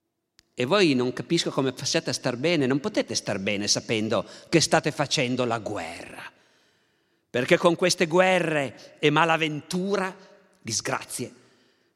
E voi non capisco come facciate a star bene. Non potete star bene sapendo che state facendo la guerra. Perché con queste guerre e malaventura, disgrazie,